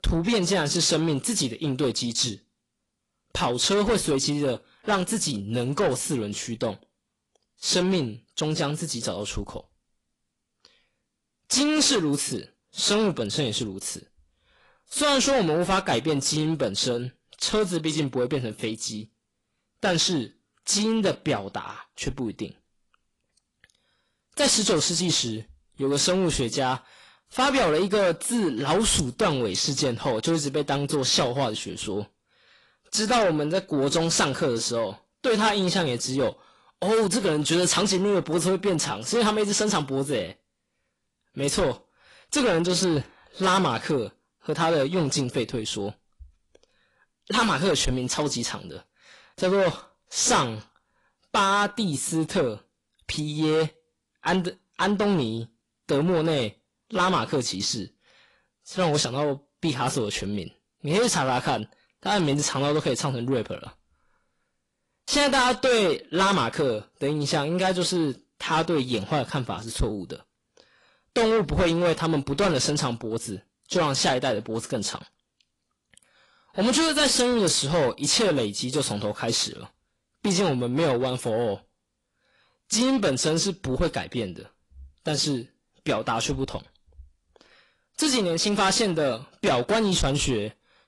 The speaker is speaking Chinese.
突变竟然是生命自己的应对机制。跑车会随机的让自己能够四轮驱动，生命终将自己找到出口。基因是如此，生物本身也是如此。虽然说我们无法改变基因本身，车子毕竟不会变成飞机，但是基因的表达却不一定。在十九世纪时，有个生物学家。发表了一个自老鼠断尾事件后就一直被当作笑话的学说，知道我们在国中上课的时候，对他印象也只有哦，这个人觉得长颈鹿的脖子会变长，是因为他们一直伸长脖子。诶。没错，这个人就是拉马克和他的用进废退说。拉马克全名超级长的，叫做上巴蒂斯特皮耶安德安东尼德莫内。拉马克骑士，这让我想到毕卡索的全名，你可以去查查看，他的名字长到都可以唱成 rap 了。现在大家对拉马克的印象，应该就是他对演化的看法是错误的，动物不会因为他们不断的生长脖子，就让下一代的脖子更长。我们就是在生育的时候，一切的累积就从头开始了，毕竟我们没有 one for all，基因本身是不会改变的，但是表达却不同。这几年新发现的表观遗传学，就